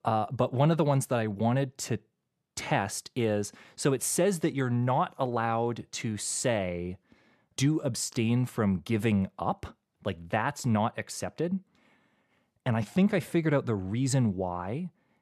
but one of the ones that I wanted to test is so it says that you're not allowed to say, do abstain from giving up. Like that's not accepted. And I think I figured out the reason why.